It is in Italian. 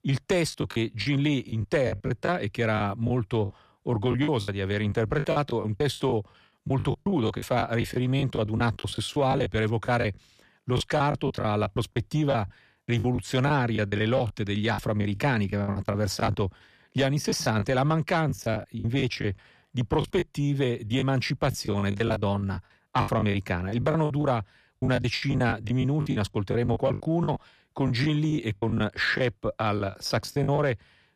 il testo che Gin Lee interpreta e che era molto orgogliosa di aver interpretato è un testo molto crudo che fa riferimento ad un atto sessuale per evocare lo scarto tra la prospettiva rivoluzionaria delle lotte degli afroamericani che avevano attraversato gli anni Sessanta e la mancanza invece di prospettive di emancipazione della donna afroamericana. Il brano dura una decina di minuti, ne ascolteremo qualcuno, con Gin Lee e con Shep al Sax Tenore